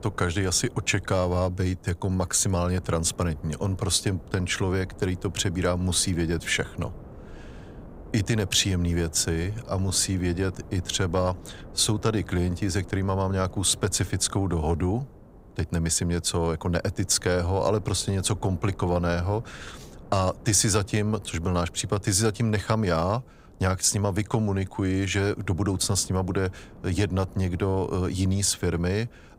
to každý asi očekává být jako maximálně transparentní. On prostě ten člověk, který to přebírá, musí vědět všechno. I ty nepříjemné věci a musí vědět i třeba, jsou tady klienti, se kterými mám nějakou specifickou dohodu, teď nemyslím něco jako neetického, ale prostě něco komplikovaného a ty si zatím, což byl náš případ, ty si zatím nechám já, Nějak s nimi vykomunikuji, že do budoucna s nima bude jednat někdo jiný z firmy,